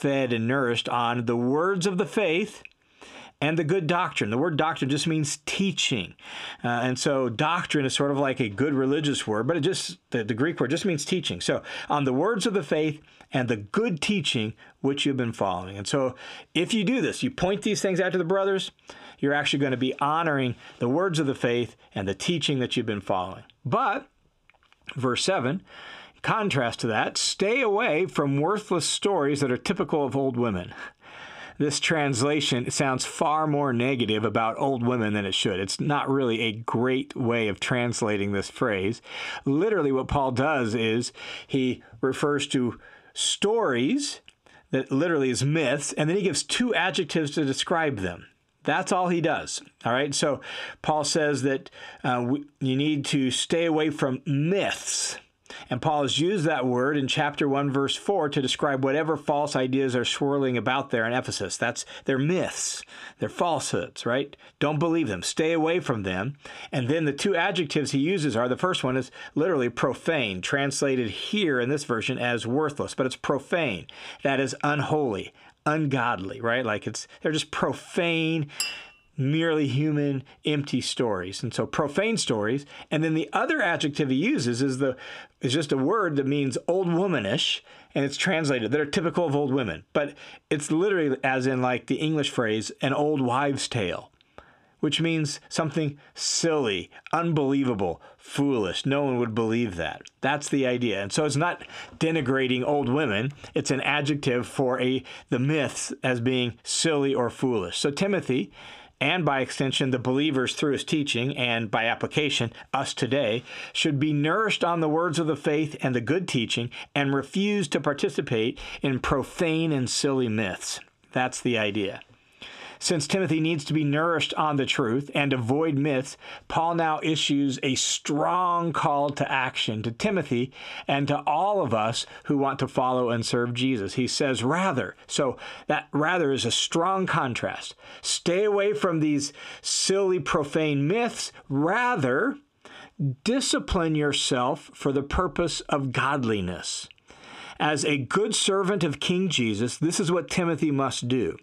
and nourished on the words of the faith and the good doctrine. The word doctrine just means teaching. Uh, And so doctrine is sort of like a good religious word, but it just, the the Greek word just means teaching. So on the words of the faith and the good teaching which you've been following. And so if you do this, you point these things out to the brothers, you're actually going to be honoring the words of the faith and the teaching that you've been following. But, verse seven, Contrast to that stay away from worthless stories that are typical of old women. This translation sounds far more negative about old women than it should. It's not really a great way of translating this phrase. Literally what Paul does is he refers to stories that literally is myths and then he gives two adjectives to describe them. That's all he does. All right? So Paul says that uh, we, you need to stay away from myths. And Paul has used that word in chapter one, verse four, to describe whatever false ideas are swirling about there in Ephesus. That's their myths, their falsehoods, right? Don't believe them, stay away from them. And then the two adjectives he uses are the first one is literally profane, translated here in this version as worthless, but it's profane. That is unholy, ungodly, right? Like it's, they're just profane, merely human, empty stories. And so profane stories. And then the other adjective he uses is the, it's just a word that means old womanish and it's translated that are typical of old women but it's literally as in like the english phrase an old wives tale which means something silly unbelievable foolish no one would believe that that's the idea and so it's not denigrating old women it's an adjective for a the myths as being silly or foolish so timothy and by extension, the believers through his teaching, and by application, us today, should be nourished on the words of the faith and the good teaching and refuse to participate in profane and silly myths. That's the idea. Since Timothy needs to be nourished on the truth and avoid myths, Paul now issues a strong call to action to Timothy and to all of us who want to follow and serve Jesus. He says, rather, so that rather is a strong contrast. Stay away from these silly, profane myths. Rather, discipline yourself for the purpose of godliness. As a good servant of King Jesus, this is what Timothy must do.